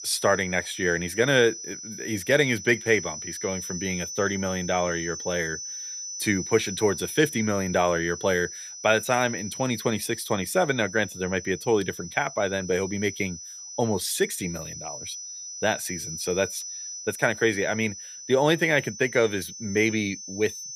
starting next year and he's going to he's getting his big pay bump. He's going from being a $30 million a year player to push it towards a $50 million a year player by the time in 2026-27. Now granted there might be a totally different cap by then, but he'll be making almost sixty million dollars that season. So that's that's kind of crazy. I mean, the only thing I can think of is maybe with